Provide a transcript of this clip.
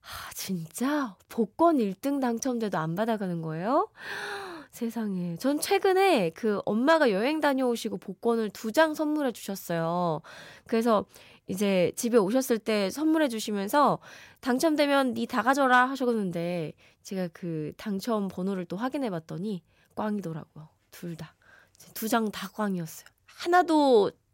아, 진짜 복권 1등 당첨돼도 안 받아 가는 거예요? 세상에. 전 최근에 그 엄마가 여행 다녀오시고 복권을 두장 선물해 주셨어요. 그래서 이제 집에 오셨을 때 선물해 주시면서 당첨되면 네다 가져라 하셨는데 제가 그 당첨 번호를 또 확인해 봤더니 꽝이더라고요. 둘 다. 두장다 꽝이었어요. 하나도